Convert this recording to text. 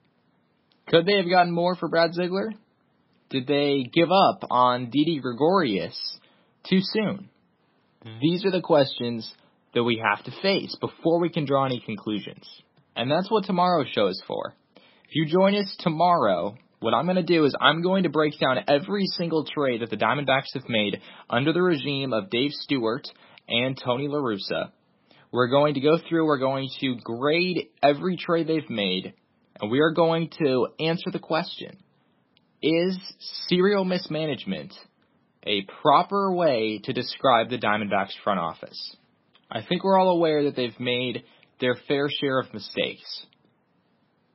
Could they have gotten more for Brad Ziegler? Did they give up on Didi Gregorius too soon? These are the questions that we have to face before we can draw any conclusions. And that's what tomorrow's show is for. If you join us tomorrow, what I'm going to do is I'm going to break down every single trade that the Diamondbacks have made under the regime of Dave Stewart. And Tony LaRussa. We're going to go through, we're going to grade every trade they've made, and we are going to answer the question Is serial mismanagement a proper way to describe the Diamondbacks' front office? I think we're all aware that they've made their fair share of mistakes.